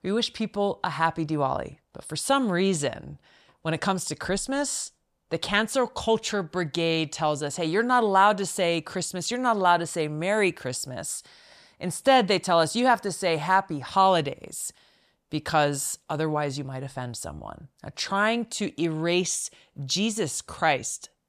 we wish people a happy Diwali. But for some reason, when it comes to Christmas, the Cancer Culture Brigade tells us, hey, you're not allowed to say Christmas, you're not allowed to say Merry Christmas. Instead, they tell us you have to say Happy Holidays because otherwise you might offend someone. Now, trying to erase Jesus Christ